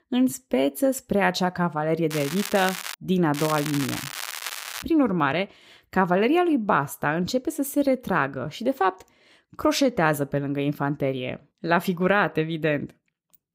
în speță spre acea cavalerie de elită din a doua linie. Prin urmare, cavaleria lui Basta începe să se retragă și, de fapt, croșetează pe lângă infanterie. La figurat, evident.